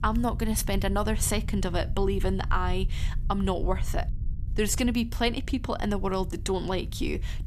I'm not going to spend another second of it believing that I am not worth it. There's going to be plenty of people in the world that don't like you.